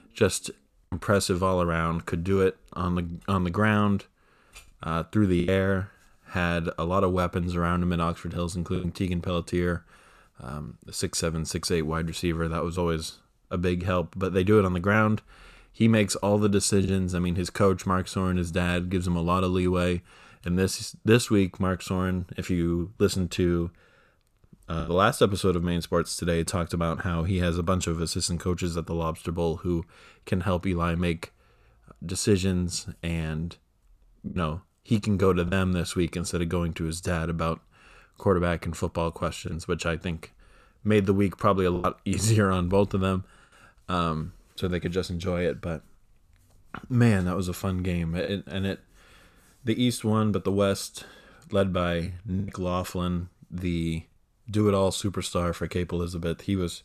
Just impressive all around. Could do it on the on the ground, uh, through the air. Had a lot of weapons around him in Oxford Hills, including Tegan Pelletier, um, six, six, the 6'7, wide receiver. That was always a big help, but they do it on the ground. He makes all the decisions. I mean, his coach, Mark Soren, his dad, gives him a lot of leeway. And this this week, Mark Soren, if you listen to uh, the last episode of Main Sports Today, talked about how he has a bunch of assistant coaches at the Lobster Bowl who can help Eli make decisions and, you know, he can go to them this week instead of going to his dad about quarterback and football questions, which i think made the week probably a lot easier on both of them. Um, so they could just enjoy it. but man, that was a fun game. It, and it, the east won, but the west, led by nick laughlin, the do-it-all superstar for cape elizabeth, he was